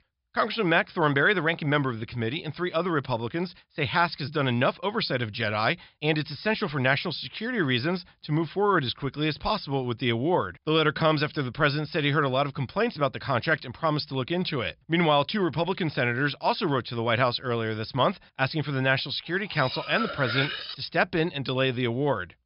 Congressman Mac Thornberry, the ranking member of the committee, and three other Republicans say Hask has done enough oversight of Jedi and it's essential for national security reasons to move forward as quickly as possible with the award. The letter comes after the president said he heard a lot of complaints about the contract and promised to look into it. Meanwhile, two Republican senators also wrote to the White House earlier this month asking for the National Security Council and the president to step in and delay the award.